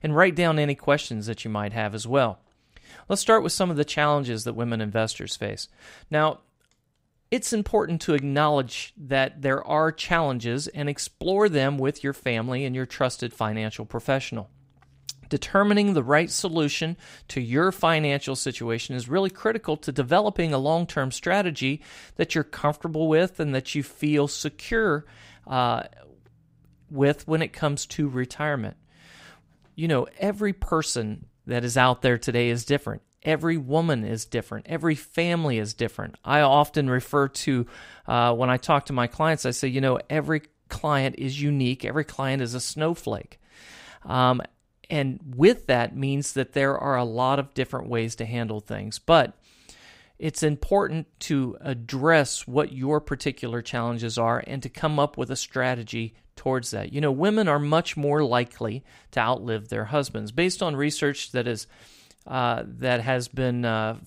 and write down any questions that you might have as well. Let's start with some of the challenges that women investors face. Now, it's important to acknowledge that there are challenges and explore them with your family and your trusted financial professional. Determining the right solution to your financial situation is really critical to developing a long-term strategy that you're comfortable with and that you feel secure uh, with when it comes to retirement. You know, every person that is out there today is different. Every woman is different. Every family is different. I often refer to, uh, when I talk to my clients, I say, you know, every client is unique. Every client is a snowflake. Um... And with that means that there are a lot of different ways to handle things. but it's important to address what your particular challenges are and to come up with a strategy towards that. You know, women are much more likely to outlive their husbands. Based on research that is uh, that has been